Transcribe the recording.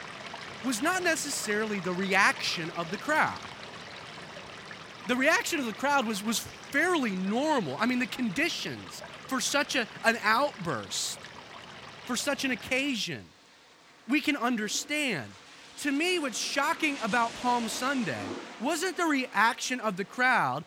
was not necessarily the reaction of the crowd the reaction of the crowd was, was fairly normal. I mean, the conditions for such a, an outburst, for such an occasion, we can understand. To me, what's shocking about Palm Sunday wasn't the reaction of the crowd,